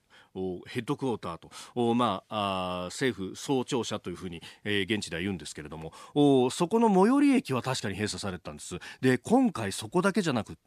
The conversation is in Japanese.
おヘッドクォーターとお、まあ、あー政府総庁舎というふうに、えー、現地では言うんですけれどもおそこの最寄り駅は確かに閉鎖されてたんですで今回そこだけじゃなく